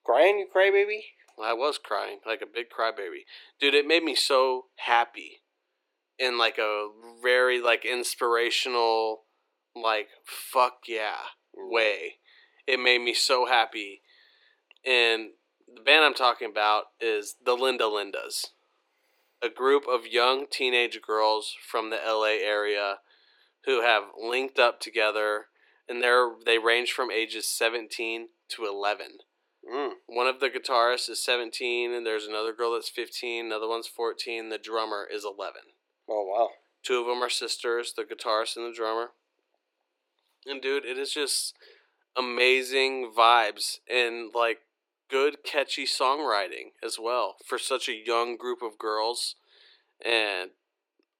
crying? You cry, baby. Well, I was crying like a big cry baby, dude. It made me so happy, in like a very like inspirational like, fuck yeah, mm-hmm. way. it made me so happy. and the band i'm talking about is the linda lindas. a group of young teenage girls from the la area who have linked up together. and they're, they range from ages 17 to 11. Mm. one of the guitarists is 17 and there's another girl that's 15. another one's 14. And the drummer is 11. oh, wow. two of them are sisters, the guitarist and the drummer. And, dude, it is just amazing vibes and, like, good, catchy songwriting as well for such a young group of girls. And